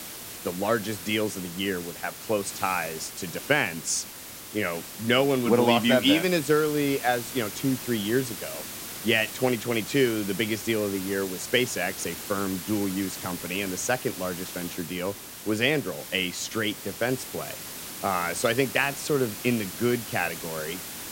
the largest deals of the year would have close ties to defense. You know, no one would believe you even as early as, you know, two, three years ago. Yet, 2022, the biggest deal of the year was SpaceX, a firm dual use company. And the second largest venture deal was Andrel, a straight defense play. Uh, So I think that's sort of in the good category.